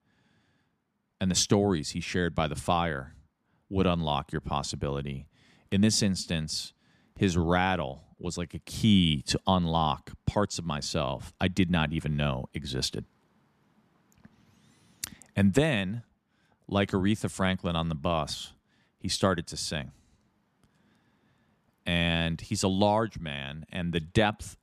and the stories he shared by the fire would unlock your possibility. In this instance, his rattle was like a key to unlock parts of myself I did not even know existed. And then, like Aretha Franklin on the bus he started to sing and he's a large man and the depth